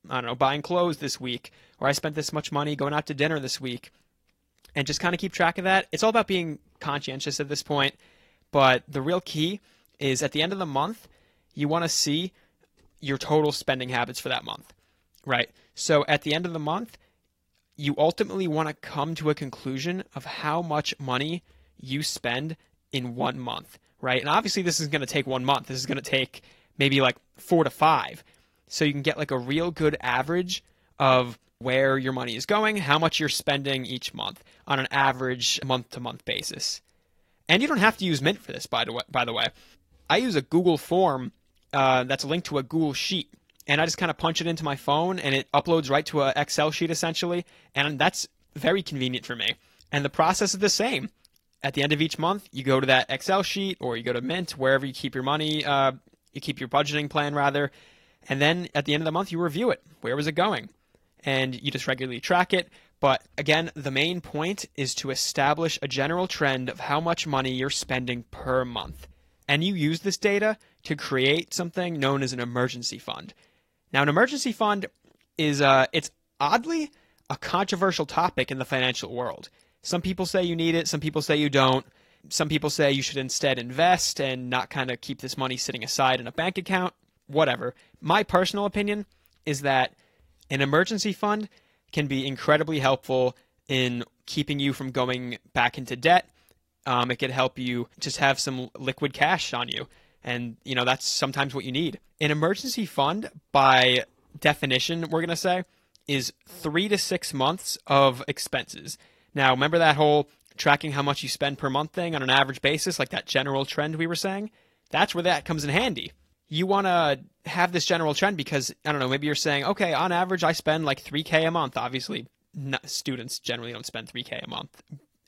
know, buying clothes this week, or I spent this much money going out to dinner this week, and just kind of keep track of that. It's all about being conscientious at this point. But the real key is at the end of the month, you want to see your total spending habits for that month, right? So at the end of the month, you ultimately want to come to a conclusion of how much money you spend in one month, right? And obviously, this is going to take one month. This is going to take maybe like four to five, so you can get like a real good average of where your money is going, how much you're spending each month on an average month-to-month basis. And you don't have to use Mint for this. By the by the way, I use a Google form uh, that's linked to a Google sheet. And I just kind of punch it into my phone and it uploads right to an Excel sheet essentially. And that's very convenient for me. And the process is the same. At the end of each month, you go to that Excel sheet or you go to Mint, wherever you keep your money, uh, you keep your budgeting plan rather. And then at the end of the month, you review it. Where was it going? And you just regularly track it. But again, the main point is to establish a general trend of how much money you're spending per month. And you use this data to create something known as an emergency fund. Now, an emergency fund is—it's uh, oddly a controversial topic in the financial world. Some people say you need it. Some people say you don't. Some people say you should instead invest and not kind of keep this money sitting aside in a bank account. Whatever. My personal opinion is that an emergency fund can be incredibly helpful in keeping you from going back into debt. Um, it could help you just have some liquid cash on you and you know that's sometimes what you need. An emergency fund by definition, we're going to say, is 3 to 6 months of expenses. Now, remember that whole tracking how much you spend per month thing on an average basis like that general trend we were saying? That's where that comes in handy. You want to have this general trend because I don't know, maybe you're saying, "Okay, on average I spend like 3k a month obviously not, students generally don't spend 3k a month